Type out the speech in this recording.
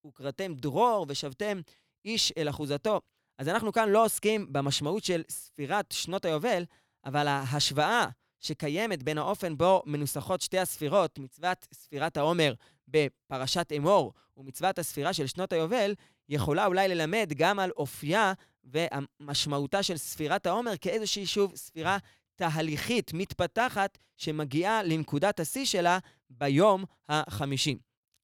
וקראתם דרור ושבתם איש אל אחוזתו. אז אנחנו כאן לא עוסקים במשמעות של ספירת שנות היובל, אבל ההשוואה שקיימת בין האופן בו מנוסחות שתי הספירות, מצוות ספירת העומר בפרשת אמור ומצוות הספירה של שנות היובל, יכולה אולי ללמד גם על אופייה ומשמעותה של ספירת העומר כאיזושהי שוב ספירה תהליכית מתפתחת שמגיעה לנקודת השיא שלה ביום החמישים.